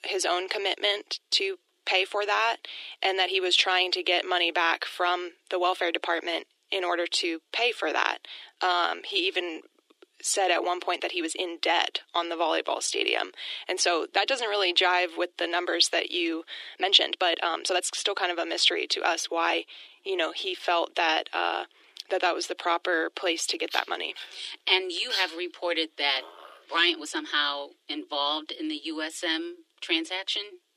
his own commitment to pay for that and that he was trying to get money back from the welfare department in order to pay for that um, he even said at one point that he was in debt on the volleyball stadium and so that doesn't really jive with the numbers that you mentioned but um, so that's still kind of a mystery to us why you know he felt that uh, that that was the proper place to get that money. and you have reported that Bryant was somehow involved in the USM transaction.